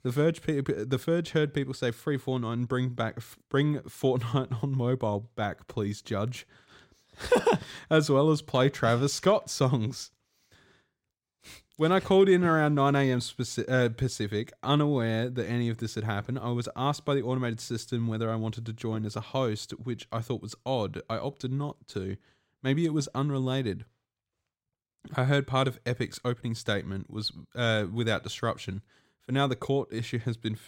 The Verge, pe- the Verge heard people say, "Free Fortnite and bring back, f- bring Fortnite on mobile back, please, Judge." as well as play Travis Scott songs. When I called in around 9 a.m. Specific, uh, Pacific, unaware that any of this had happened, I was asked by the automated system whether I wanted to join as a host, which I thought was odd. I opted not to. Maybe it was unrelated. I heard part of Epic's opening statement was uh, without disruption. But now the court issue has been